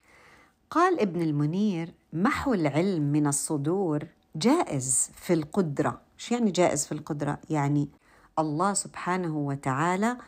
قال ابن المنير محو العلم من الصدور جائز في القدرة شو يعني جائز في القدرة؟ يعني الله سبحانه وتعالى